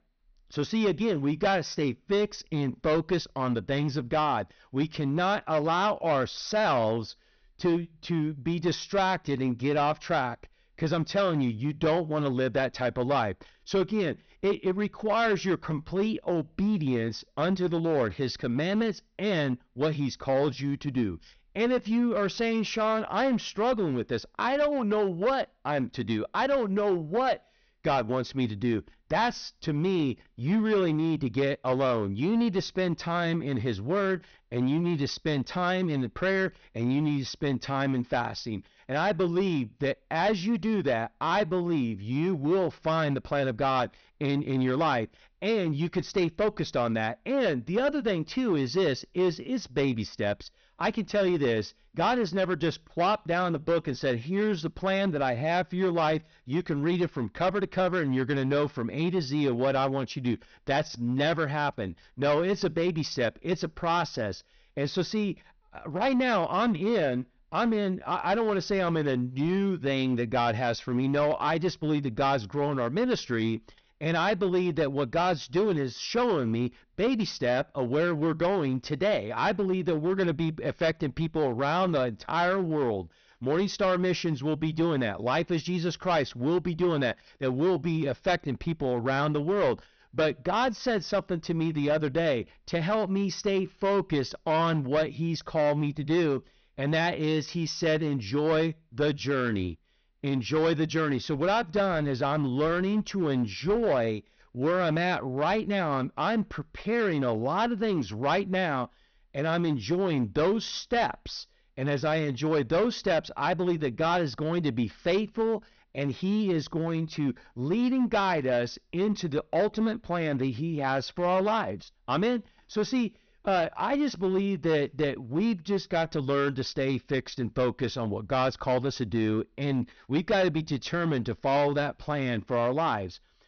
So, see, again, we've got to stay fixed and focused on the things of God. We cannot allow ourselves to, to be distracted and get off track because i'm telling you you don't want to live that type of life so again it, it requires your complete obedience unto the lord his commandments and what he's called you to do and if you are saying sean i'm struggling with this i don't know what i'm to do i don't know what god wants me to do that's to me you really need to get alone you need to spend time in his word and you need to spend time in the prayer and you need to spend time in fasting and i believe that as you do that i believe you will find the plan of god in in your life and you can stay focused on that and the other thing too is this is is baby steps I can tell you this: God has never just plopped down the book and said, "Here's the plan that I have for your life." You can read it from cover to cover, and you're going to know from A to Z of what I want you to do. That's never happened. No, it's a baby step. It's a process. And so, see, right now, I'm in. I'm in. I don't want to say I'm in a new thing that God has for me. No, I just believe that God's growing our ministry. And I believe that what God's doing is showing me baby step of where we're going today. I believe that we're going to be affecting people around the entire world. Morningstar Missions will be doing that. Life is Jesus Christ will be doing that, that will be affecting people around the world. But God said something to me the other day to help me stay focused on what He's called me to do. And that is, He said, enjoy the journey. Enjoy the journey. So, what I've done is I'm learning to enjoy where I'm at right now. I'm preparing a lot of things right now, and I'm enjoying those steps. And as I enjoy those steps, I believe that God is going to be faithful and He is going to lead and guide us into the ultimate plan that He has for our lives. Amen. So, see, uh, I just believe that that we've just got to learn to stay fixed and focused on what God's called us to do, and we've got to be determined to follow that plan for our lives.